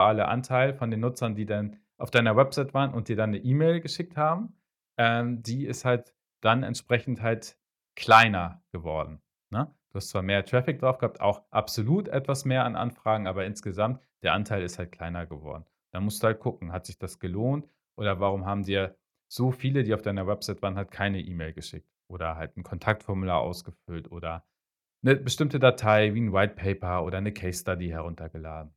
Anteil von den Nutzern, die dann auf deiner Website waren und dir dann eine E-Mail geschickt haben. Ähm, die ist halt dann entsprechend halt kleiner geworden. Ne? Du hast zwar mehr Traffic drauf gehabt, auch absolut etwas mehr an Anfragen, aber insgesamt der Anteil ist halt kleiner geworden. Dann musst du halt gucken, hat sich das gelohnt oder warum haben dir so viele, die auf deiner Website waren, halt keine E-Mail geschickt oder halt ein Kontaktformular ausgefüllt oder eine bestimmte Datei wie ein White Paper oder eine Case Study heruntergeladen.